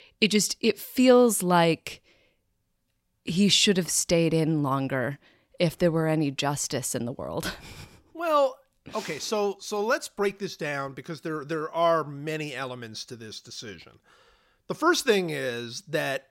it just it feels like he should have stayed in longer. If there were any justice in the world. Well, okay, so so let's break this down because there, there are many elements to this decision. The first thing is that